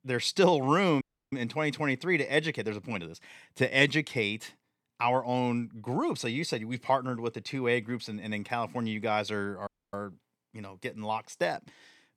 there's still room in twenty twenty three to educate. There's a point to this. To educate our own groups. So you said we've partnered with the two A groups and, and in California you guys are are, you know, getting lockstep.